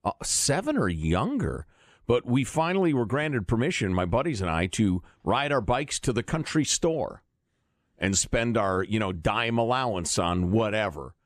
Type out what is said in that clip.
seven or younger, but we finally were granted permission, my buddies and I, to ride our bikes to the country store and spend our, you know, dime allowance on